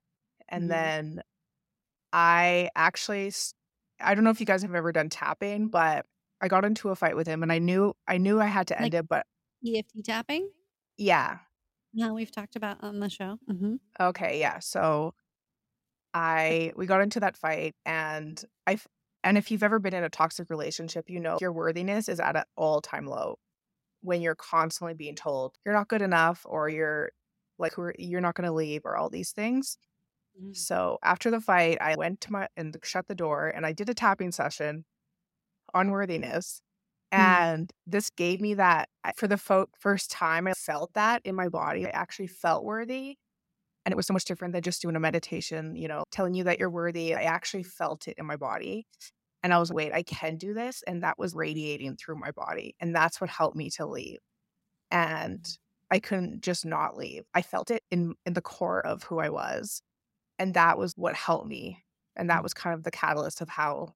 and mm-hmm. then I actually—I don't know if you guys have ever done tapping, but I got into a fight with him, and I knew I knew I had to like end it. But EFT tapping, yeah, yeah, no, we've talked about on the show. Mm-hmm. Okay, yeah. So I we got into that fight, and I—and if you've ever been in a toxic relationship, you know your worthiness is at an all-time low when you're constantly being told you're not good enough, or you're like, you're not going to leave, or all these things. So after the fight, I went to my and shut the door and I did a tapping session on worthiness. And mm-hmm. this gave me that for the fo- first time I felt that in my body. I actually felt worthy. And it was so much different than just doing a meditation, you know, telling you that you're worthy. I actually felt it in my body. And I was, like, wait, I can do this. And that was radiating through my body. And that's what helped me to leave. And I couldn't just not leave. I felt it in in the core of who I was. And that was what helped me. And that was kind of the catalyst of how